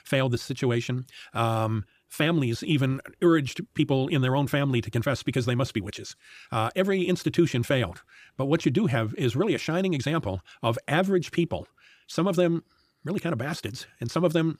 failed the situation. Um, families even urged people in their own family to confess because they must be witches. Uh, every institution failed. But what you do have is really a shining example of average people, some of them really kind of bastards, and some of them